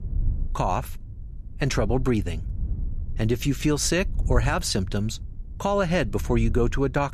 cough, and trouble breathing. And if you feel sick or have symptoms, call ahead before you go to a